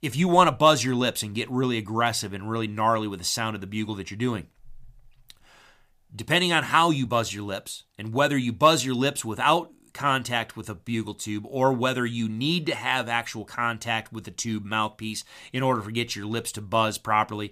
if you want to buzz your lips and get really aggressive and really gnarly with the sound of the bugle that you're doing, depending on how you buzz your lips and whether you buzz your lips without contact with a bugle tube or whether you need to have actual contact with the tube mouthpiece in order to get your lips to buzz properly,